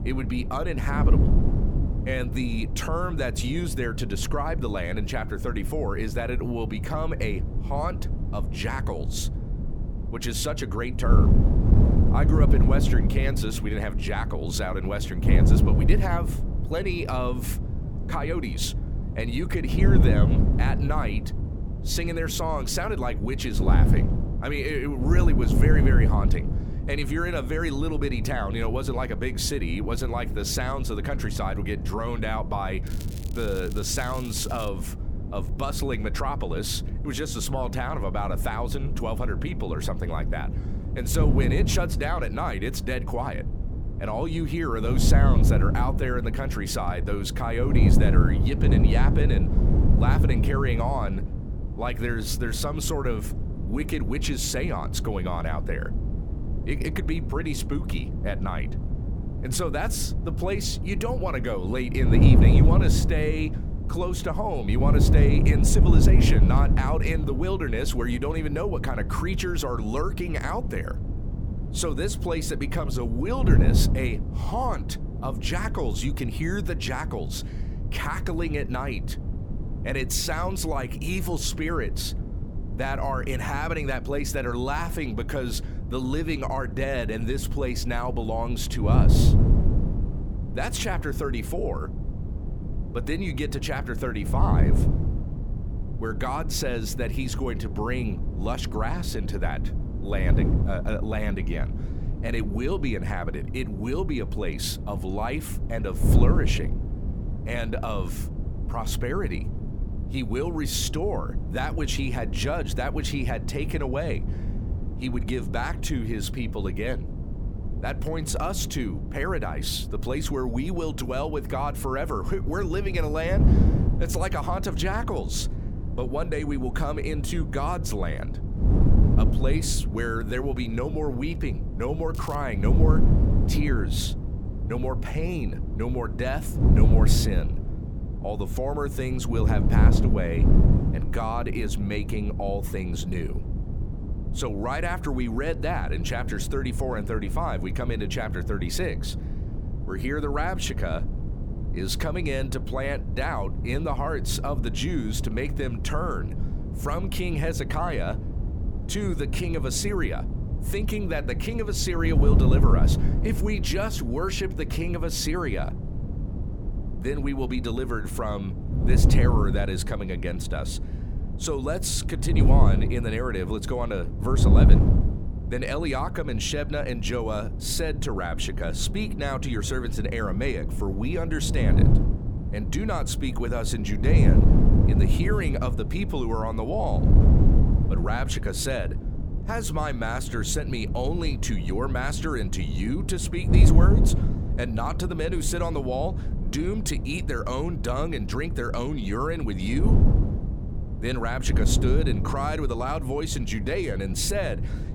it would be uninhabitable. And the term that's used there to describe the land in chapter 34 is that it will become a haunt of jackals, which is such a great term. I grew up in Western Kansas. We didn't have jackals out in Western Kansas, but we did have plenty of coyotes. And you could hear them at night singing their songs. It sounded like witches laughing. I mean, it really was very, very haunting. And if you're in a very little bitty town, you know, it wasn't like a big city, it wasn't like the sounds of the countryside would get droned out by the, the sounds of of bustling metropolis. It was just a small town of about a 1,200 1, people or something like that. And so when it shuts down at night, it's dead quiet. And all you hear are those sounds that are out there in the countryside, those coyotes that are yipping and yapping and laughing and carrying on like there's there's some sort of wicked witches seance going on out there. It could be pretty spooky at night. And so that's the place you don't want to go late in the evening. You want to stay close to home. You want to stay in civilization, not out in the wilderness where you don't even know what kind of creatures are lurking out there. So, this place that becomes a wilderness, a haunt of jackals, you can hear the jackals cackling at night. And it sounds like evil spirits. That are inhabiting that place that are laughing because the living are dead and this place now belongs to us. That's chapter 34. But then you get to chapter 35, where God says that he's going to bring lush grass into that land, uh, land again. And it will be inhabited, it will be a place of life and of flourishing and of prosperity. He will restore that which he had judged, that which he had taken away. He would give back to his people again. That points us to paradise, the place where we will dwell with God forever. We're living in a land that's like a haunt of jackals. But one day we will come into God's land, a place where there will be no more weeping, no more crying, no more tears, no more pain, no more death, no more sin all the former things will have passed away and god is making all things new so right after we read that in chapters 34 and 35 we come into chapter 36 we're here the rabshakeh is coming in to plant doubt in the hearts of the jews to make them turn from king hezekiah to the king of assyria thinking that the king of assyria will deliver us if we just worship the king of assyria then we will be delivered from this terror that is coming against us. so let's continue on in the narrative. let's go on to verse 11. then eliakim and shebna and joah said to rabshakeh, "speak now to your servants in aramaic, for we understand it, and do not speak with us in judean, in the hearing of the people who are on the wall." but rabshakeh said, "has my master sent me only to your master and to you to speak these words? And not to the men who sit on the wall, doomed to eat their own dung and drink their own urine with you? Then Rabshakeh stood and cried with a loud voice in Judean and said,